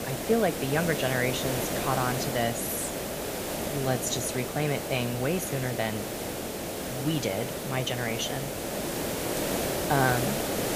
I feel like the younger generations caught on to this let's just reclaim it thing way sooner than we did my generation um